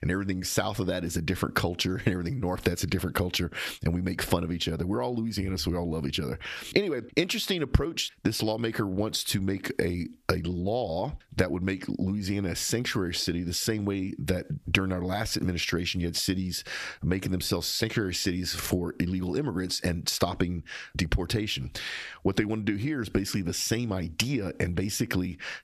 And everything south of that is a different culture, and everything north, that's a different culture. And we make fun of each other. We're all Louisiana, so we all love each other. Anyway, interesting approach. This lawmaker wants to make a, a law. That would make Louisiana a sanctuary city the same way that during our last administration you had cities making themselves sanctuary cities for illegal immigrants and stopping deportation. What they want to do here is basically the same idea and basically